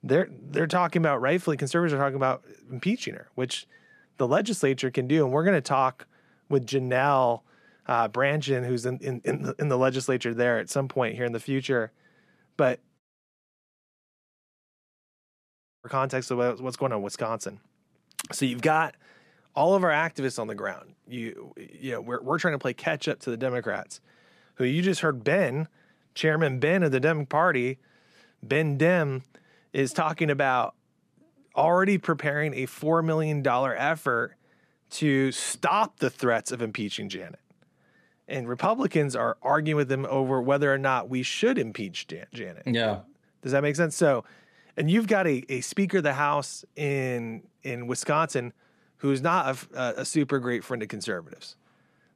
they're they're talking about rightfully conservatives are talking about impeaching her which the legislature can do and we're going to talk with janelle uh, branjan who's in in, in, the, in the legislature there at some point here in the future but more context about what's going on in Wisconsin. So you've got all of our activists on the ground. You, you know, we're, we're trying to play catch up to the Democrats, who well, you just heard Ben, Chairman Ben of the Democratic Party, Ben Dem, is talking about already preparing a four million dollar effort to stop the threats of impeaching Janet. And Republicans are arguing with them over whether or not we should impeach Jan- Janet. Yeah, does that make sense? So, and you've got a, a speaker of the House in in Wisconsin who's not a, a super great friend of conservatives.